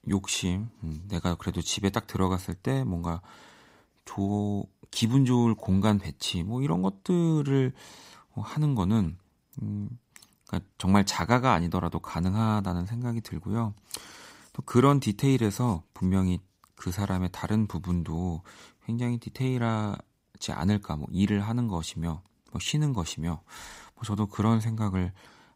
욕심 내가 그래도 집에 딱 들어갔을 때 뭔가 조 기분 좋을 공간 배치 뭐 이런 것들을 하는 거는 정말 자가가 아니더라도 가능하다는 생각이 들고요. 그런 디테일에서 분명히 그 사람의 다른 부분도 굉장히 디테일하지 않을까. 뭐, 일을 하는 것이며, 뭐, 쉬는 것이며, 뭐, 저도 그런 생각을